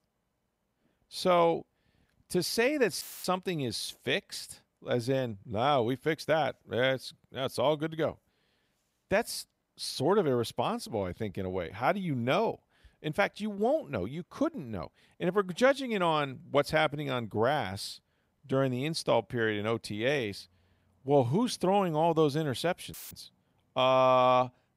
So to say that something is fixed as in no, we fixed that that's that's all good to go that's sort of irresponsible i think in a way how do you know in fact you won't know you couldn't know and if we're judging it on what's happening on grass during the install period in otas well who's throwing all those interceptions uh